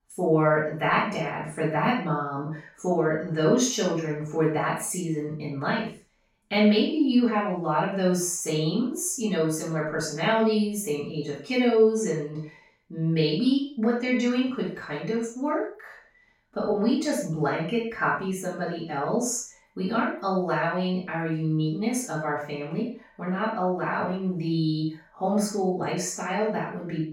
for that dad, for that mom, for those children, for that season in life. And maybe you have a lot of those same, you know, similar personalities, same age of kiddos, and maybe what they're doing could kind of work. But when we just blanket copy somebody else, we aren't allowing our uniqueness of our family. We're not allowing the homeschool lifestyle that would be